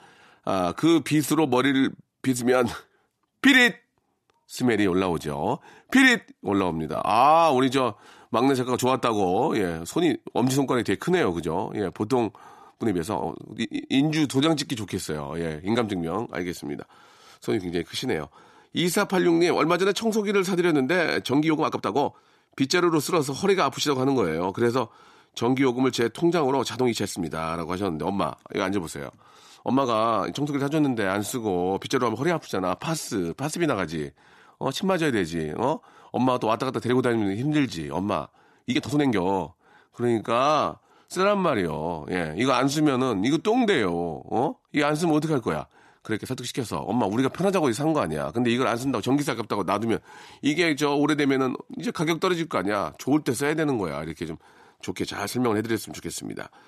아그 빛으로 머리를 빗으면, 피릿! 스멜이 올라오죠. 피릿! 올라옵니다. 아, 우리 저 막내 작가가 좋았다고, 예. 손이, 엄지손가락이 되게 크네요. 그죠? 예. 보통 분에 비해서, 어, 인주 도장 찍기 좋겠어요. 예. 인감 증명. 알겠습니다. 손이 굉장히 크시네요. 2486님, 얼마 전에 청소기를 사드렸는데, 전기요금 아깝다고, 빗자루로 쓸어서 허리가 아프시다고 하는 거예요. 그래서, 전기요금을 제 통장으로 자동이체했습니다 라고 하셨는데, 엄마, 이거 앉아보세요. 엄마가 청소기를 사줬는데, 안 쓰고, 빗자루 하면 허리 아프잖아. 파스, 파스비 나가지. 어, 침 맞아야 되지. 어? 엄마가 또 왔다 갔다 데리고 다니면 힘들지. 엄마, 이게 더손인겨 그러니까, 쓰란 말이요. 예, 이거 안 쓰면은, 이거 똥돼요 어? 이거 안 쓰면 어떡할 거야? 그렇게 설득시켜서 엄마 우리가 편하자고 이산거 아니야. 근데 이걸 안 쓴다고 전기세 값다고 놔두면 이게 저 오래되면은 이제 가격 떨어질 거 아니야. 좋을 때 써야 되는 거야. 이렇게 좀 좋게 잘 설명을 해드렸으면 좋겠습니다.